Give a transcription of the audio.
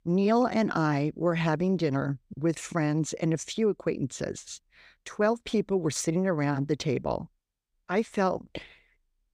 Neil and I were having dinner with friends and a few acquaintances. Twelve people were sitting around the table. I felt